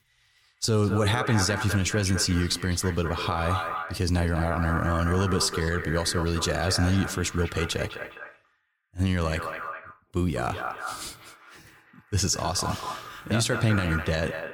So what happens is after you finish residency, you experience a little bit of a high because now you're out on your own. You're a little bit scared, but you're also really jazzed, and then you get your first real paycheck. And then you're like, Booyah. this is awesome. And yeah. you start paying down your debt.